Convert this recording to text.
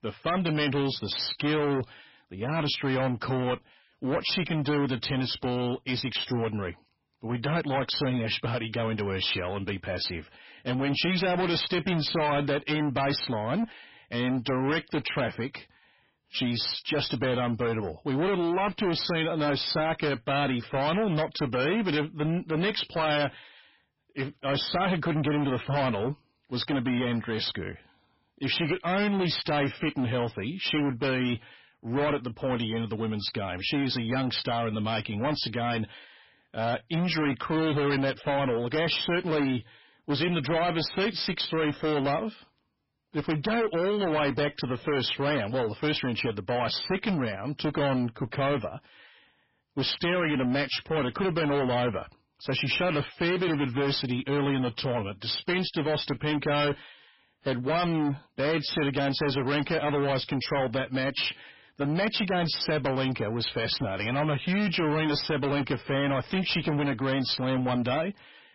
the fundamentals, the skill, the artistry on court, what she can do with a tennis ball is extraordinary. We don't like seeing Ash Barty go into her shell and be passive. And when she's able to step inside that end baseline and direct the traffic, she's just about unbeatable. We would have loved to have seen an Osaka Barty final, not to be. But if the, the next player, if Osaka couldn't get into the final, was going to be Andrescu. If she could only stay fit and healthy, she would be right at the pointy end of the women's game. She is a young star in the making. Once again, uh, injury cruel her in that final. Lagash certainly was in the driver's seat, 6 3 4 love. If we go all the way back to the first round, well, the first round she had the bye, second round took on Kukova, was staring at a match point. It could have been all over. So she showed a fair bit of adversity early in the tournament, dispensed Ostapenko, had one bad set against Azarenka, otherwise controlled that match. The match against Sabalenka was fascinating, and I'm a huge Arena Sabalenka fan. I think she can win a Grand Slam one day,